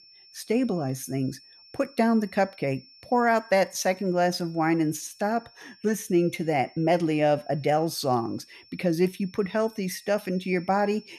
stabilize things. Put down the cupcake, pour out that second glass of wine, and stop listening to that medley of Adele songs. Because if you put healthy stuff into your body